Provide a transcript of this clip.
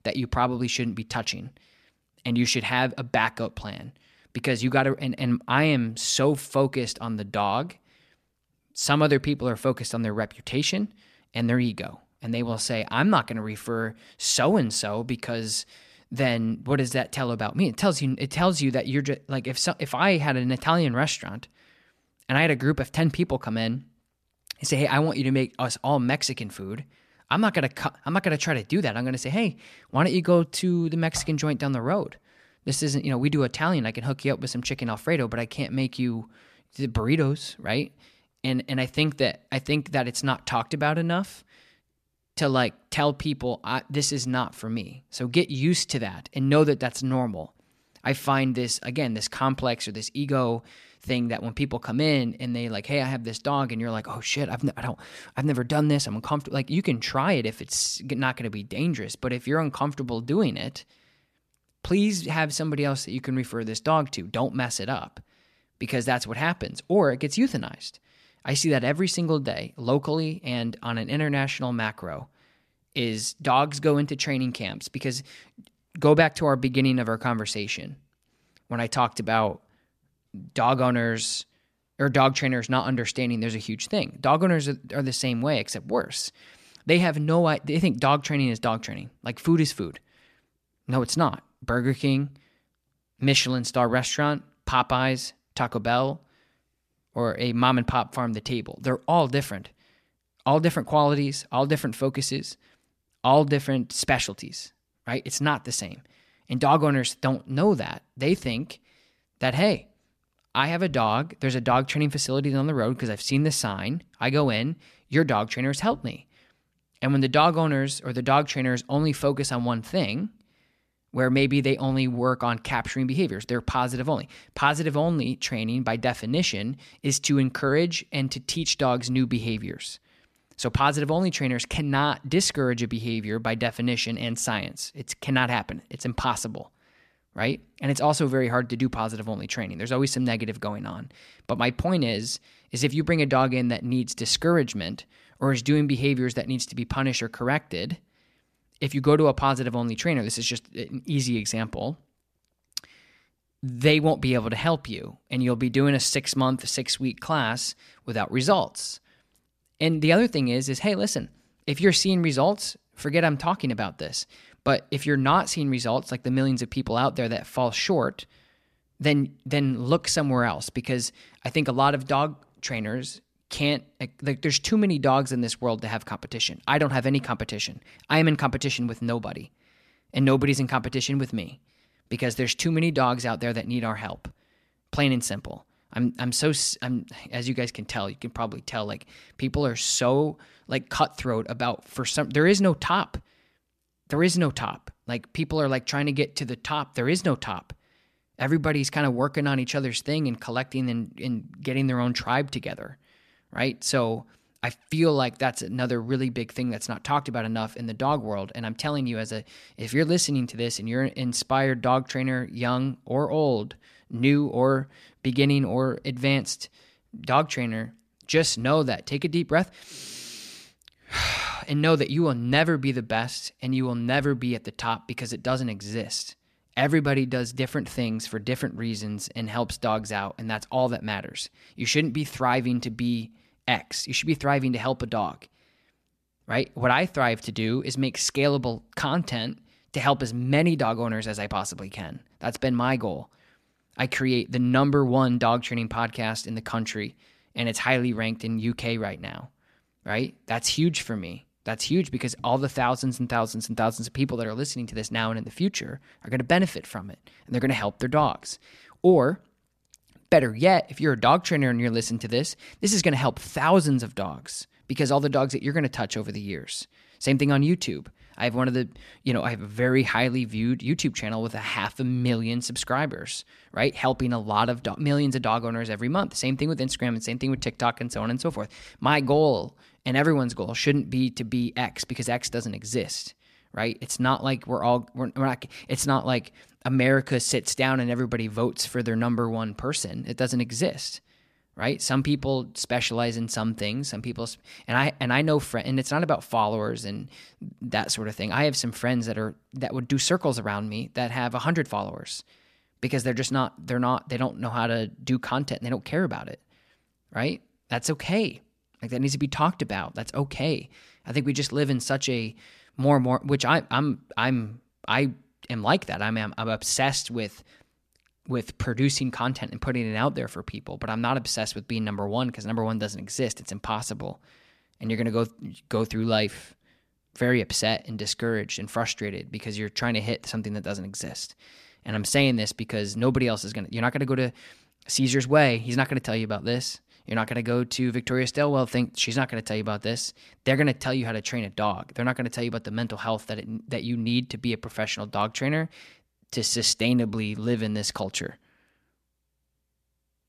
that you probably shouldn't be touching and you should have a backup plan because you got to and, and i am so focused on the dog some other people are focused on their reputation and their ego and they will say i'm not going to refer so and so because then what does that tell about me? It tells you. It tells you that you're just like if so, if I had an Italian restaurant, and I had a group of ten people come in, and say, "Hey, I want you to make us all Mexican food," I'm not gonna cu- I'm not gonna try to do that. I'm gonna say, "Hey, why don't you go to the Mexican joint down the road?" This isn't you know we do Italian. I can hook you up with some chicken Alfredo, but I can't make you the burritos, right? And and I think that I think that it's not talked about enough. To like tell people I, this is not for me, so get used to that and know that that's normal. I find this again this complex or this ego thing that when people come in and they like, hey, I have this dog, and you're like, oh shit, I've n- I have do I've never done this. I'm uncomfortable. Like you can try it if it's not going to be dangerous, but if you're uncomfortable doing it, please have somebody else that you can refer this dog to. Don't mess it up because that's what happens, or it gets euthanized. I see that every single day locally and on an international macro is dogs go into training camps because go back to our beginning of our conversation when I talked about dog owners or dog trainers not understanding there's a huge thing. Dog owners are, are the same way except worse. They have no they think dog training is dog training. Like food is food. No, it's not. Burger King, Michelin star restaurant, Popeyes, Taco Bell, or a mom and pop farm the table. They're all different. All different qualities, all different focuses, all different specialties, right? It's not the same. And dog owners don't know that. They think that, hey, I have a dog, there's a dog training facility on the road because I've seen the sign. I go in, your dog trainers help me. And when the dog owners or the dog trainers only focus on one thing where maybe they only work on capturing behaviors. They're positive only. Positive only training by definition is to encourage and to teach dogs new behaviors. So positive only trainers cannot discourage a behavior by definition and science. It cannot happen. It's impossible. Right? And it's also very hard to do positive only training. There's always some negative going on. But my point is is if you bring a dog in that needs discouragement or is doing behaviors that needs to be punished or corrected, if you go to a positive only trainer this is just an easy example they won't be able to help you and you'll be doing a 6 month 6 week class without results. And the other thing is is hey listen, if you're seeing results, forget I'm talking about this. But if you're not seeing results like the millions of people out there that fall short, then then look somewhere else because I think a lot of dog trainers can't like, like there's too many dogs in this world to have competition. I don't have any competition. I am in competition with nobody and nobody's in competition with me because there's too many dogs out there that need our help. Plain and simple. I'm I'm so I'm as you guys can tell, you can probably tell like people are so like cutthroat about for some there is no top. There is no top. Like people are like trying to get to the top. There is no top. Everybody's kind of working on each other's thing and collecting and and getting their own tribe together. Right. So I feel like that's another really big thing that's not talked about enough in the dog world. And I'm telling you, as a, if you're listening to this and you're an inspired dog trainer, young or old, new or beginning or advanced dog trainer, just know that. Take a deep breath and know that you will never be the best and you will never be at the top because it doesn't exist. Everybody does different things for different reasons and helps dogs out and that's all that matters. You shouldn't be thriving to be X. You should be thriving to help a dog. Right? What I thrive to do is make scalable content to help as many dog owners as I possibly can. That's been my goal. I create the number 1 dog training podcast in the country and it's highly ranked in UK right now. Right? That's huge for me. That's huge because all the thousands and thousands and thousands of people that are listening to this now and in the future are going to benefit from it and they're going to help their dogs. Or, better yet, if you're a dog trainer and you're listening to this, this is going to help thousands of dogs because all the dogs that you're going to touch over the years. Same thing on YouTube. I have one of the, you know, I have a very highly viewed YouTube channel with a half a million subscribers, right? Helping a lot of do- millions of dog owners every month. Same thing with Instagram and same thing with TikTok and so on and so forth. My goal and everyone's goal shouldn't be to be X because X doesn't exist, right? It's not like we're all, we're, we're not, it's not like America sits down and everybody votes for their number one person. It doesn't exist. Right. Some people specialize in some things. Some people, and I, and I know friends, and it's not about followers and that sort of thing. I have some friends that are, that would do circles around me that have a hundred followers because they're just not, they're not, they don't know how to do content. And they don't care about it. Right. That's okay. Like that needs to be talked about. That's okay. I think we just live in such a more and more, which I, I'm, I'm, I am like that. I'm, I'm obsessed with, with producing content and putting it out there for people. But I'm not obsessed with being number one because number one doesn't exist. It's impossible. And you're going to go go through life very upset and discouraged and frustrated because you're trying to hit something that doesn't exist. And I'm saying this because nobody else is going to you're not going to go to Caesar's way. He's not going to tell you about this. You're not going to go to Victoria Stilwell think she's not going to tell you about this. They're going to tell you how to train a dog. They're not going to tell you about the mental health that it, that you need to be a professional dog trainer. To sustainably live in this culture.